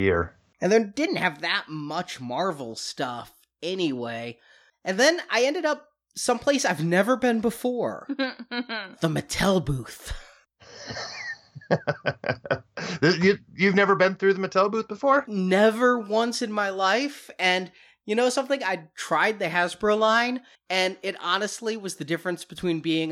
and they didn't have that much marvel stuff anyway and then i ended up someplace i've never been before the mattel booth. you, you've never been through the Mattel booth before? Never once in my life. And you know something? I tried the Hasbro line, and it honestly was the difference between being